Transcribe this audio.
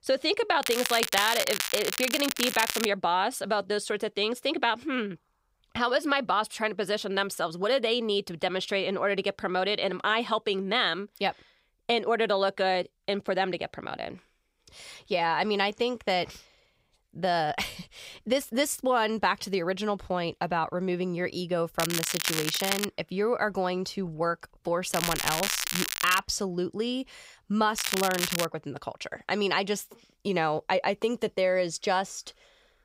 So think about things like that. If, if you're getting feedback from your boss about those sorts of things, think about, hmm. How is my boss trying to position themselves? What do they need to demonstrate in order to get promoted? And am I helping them yep. in order to look good and for them to get promoted? Yeah. I mean, I think that the this this one back to the original point about removing your ego from the situation. If you are going to work for someone else, you absolutely must learn to work within the culture. I mean, I just, you know, I, I think that there is just